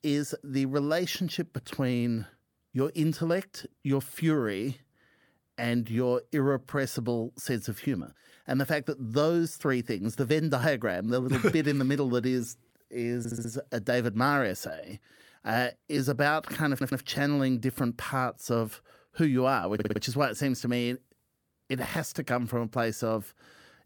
is the relationship between your intellect, your fury, and your irrepressible sense of humour. And the fact that those three things, the Venn diagram, the little bit in the middle that is, is a David Maher essay, uh, is about kind of channeling different parts of who you are, which is why it seems to me it, it has to come from a place of,